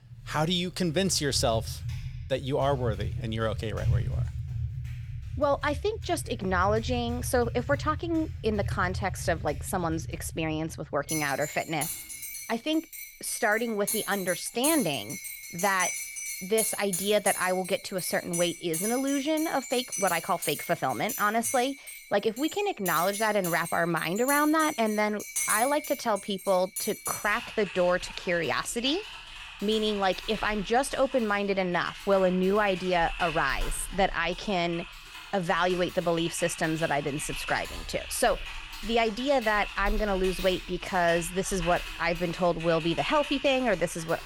How do you convince yourself? That you are worthy and you're okay right where you are. Well, I think just acknowledging. So, if we're talking in the context of like someone's experience with working out or fitness, I think starting with the understanding that this idea that I will get to a certain weight is an illusion of fake, what I call fake fulfillment, honestly. Like, if we can acknowledge that and wrap our mind around that. And then I like to tell people to crack the door to curiosity. Meaning like if I'm just open-minded enough, will a new idea arise that I can evaluate the belief systems that I've been subscribing to? So the idea that I'm gonna lose weight because this is what I've been told will be the healthy thing, or this is what